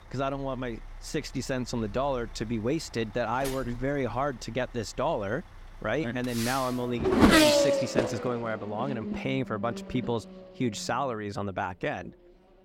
i don't want my 60 cents on the dollar to be wasted that i worked very hard to get this dollar right, right. and then now i'm only getting 60 cents is going where i belong and i'm paying for a bunch of people's huge salaries on the back end